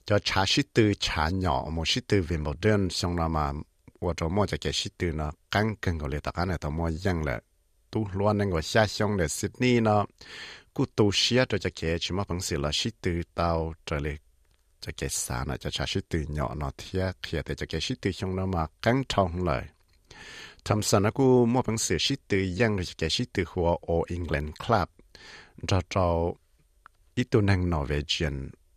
ja cha shi cha nyo mo shi tu vem bo dan to na sydney na cho cái cho nhỏ nó thiệt thiệt thì cho trong nó mà căng lại nó mua phăng sửa sĩ tử hoa o england club năng